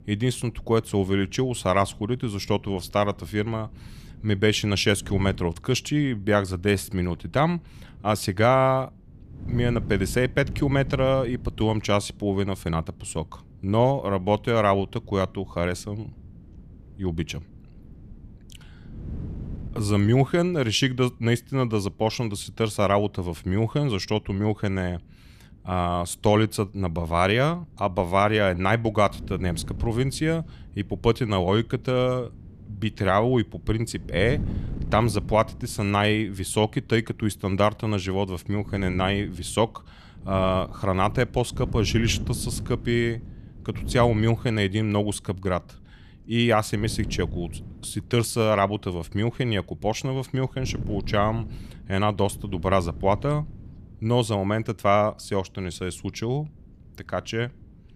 Единственото, което се увеличило, са разходите, защото в старата фирма ми беше на 6 км от къщи, бях за 10 минути там, а сега ми е на 55 км и пътувам час и половина в едната посока. Но работя работа, която харесвам и обичам за Мюнхен реших да, наистина да започна да се търса работа в Мюнхен, защото Мюнхен е а, столица на Бавария, а Бавария е най-богатата немска провинция и по пътя на логиката би трябвало и по принцип е там заплатите са най-високи, тъй като и стандарта на живот в Мюнхен е най-висок. А, храната е по-скъпа, жилищата са скъпи. Като цяло Мюнхен е един много скъп град. И аз си мислих, че ако си търса работа в Мюнхен и ако почна в Мюнхен, ще получавам една доста добра заплата. Но за момента това все още не се е случило. Така че.